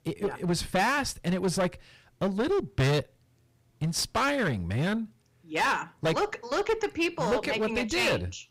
it, yeah. it, it was fast, and it was like a little bit inspiring man yeah like look look at the people look at what they did